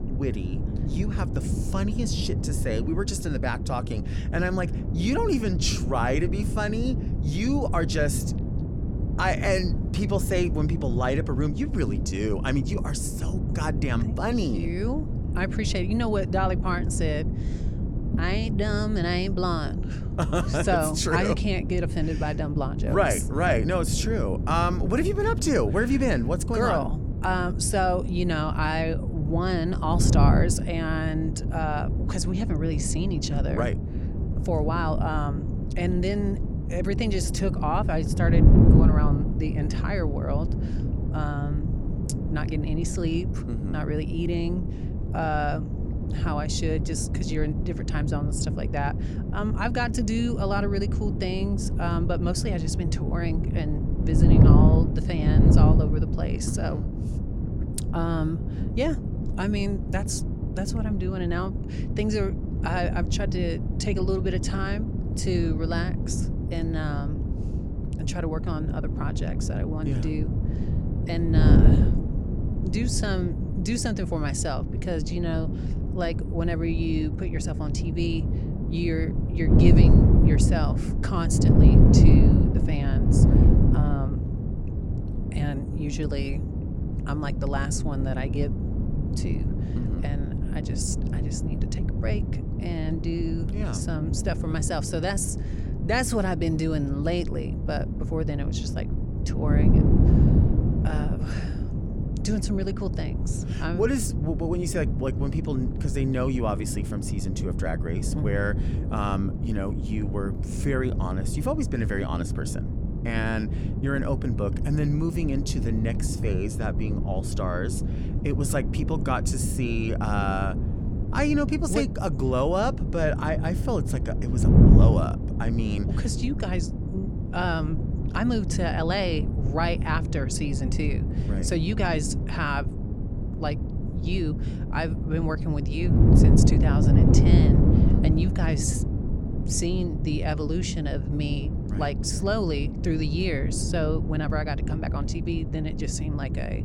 witty. You have the funniest shit to say. We were just in the back talking. And mm-hmm. I'm like, you don't even try to be funny. You are just I, and people say when people light up a room you really do. I mean you are so goddamn Thank funny. You? I appreciate it. You know what Dolly Parton said? I ain't dumb and I ain't blonde, That's So true. I can't get offended by dumb blondes. Right, right. No, it's true. Um what have you been up to? Where have you been? What's going Girl, on? Um so you know, I won All-Stars and uh cuz we haven't really seen each other right. for a while um and then Everything just took off. I started going around the entire world, um, not getting any sleep, mm-hmm. not really eating uh, how I should, just because you're in different time zones and stuff like that. Um, I've got to do a lot of really cool things, um, but mostly I've just been touring and visiting all the fans all over the place. Mm-hmm. So, um, yeah, I mean that's that's what I'm doing. And now things are. I, I've tried to take a little bit of time to mm-hmm. relax. And um and try to work on other projects that I want to yeah. do. And uh do some do something for myself because you know, like whenever you put yourself on TV, you're you're giving yourself constantly to the fans. Right. Um and usually I'm like the last one that I give too mm-hmm. and I just I just need to take a break and do yeah. some stuff for myself so that's that's what I've been doing lately but before then it was just like touring and uh doing some really cool things I'm, what is what, when you say like, like when people because they know you obviously from season two of drag race mm-hmm. where um you know you were very honest you've always been a very honest person and you're an open book, and then moving into the next phase, that being All Stars, it was like people got to see, uh, I you know people say like, a glow up, but I I feel it's like a, it was a blow up. I mean, because you guys, um, I moved to LA right after season two, right. so you guys have, like you, I've been working with you since 2010, mm-hmm. and you guys seen the evolution of me right. like slowly through the years. So whenever I got to come back on TV, then it just seemed like a